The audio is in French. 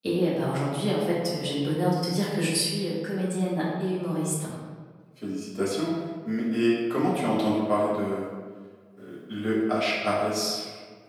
Et bah, aujourd'hui en fait j'ai le bonheur de te dire que je suis comédienne et humoriste. Félicitations. Et comment tu as entendu parler de le HAS?